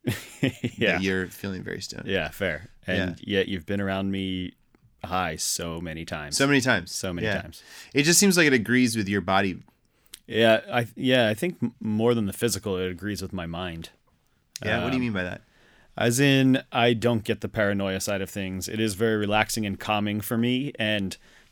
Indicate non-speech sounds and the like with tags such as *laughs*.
*laughs* yeah. that you're feeling very stoned. Yeah, fair. And yeah. yet you've been around me high so many times. So many times. So many yeah. times. It just seems like it agrees with your body. Yeah I, yeah, I think more than the physical, it agrees with my mind. Yeah, um, what do you mean by that? As in, I don't get the paranoia side of things. It is very relaxing and calming for me. And